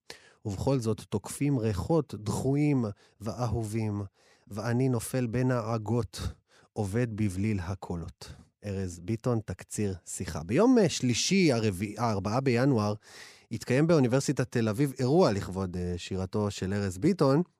ובכל זאת, תוקפים ריחות דחויים ואהובים, ואני נופל בין העגות, עובד בבליל הקולות. ארז ביטון, תקציר שיחה. ביום שלישי, הרביע, הארבעה בינואר, התקיים באוניברסיטת תל אביב אירוע, לכבוד אה, שירתו של ארז ביטון,